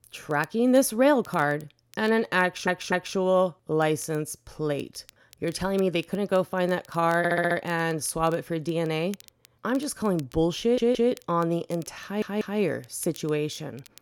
tracking this rail card and an actual license plate you're telling me they couldn't go find that car and swab it for DNA? I'm just calling bullshit on the entire situation.